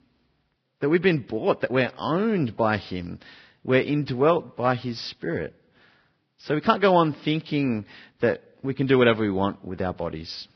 That we've been bought, that we're owned by Him, we're indwelt by His Spirit. So we can't go on thinking that we can do whatever we want with our bodies,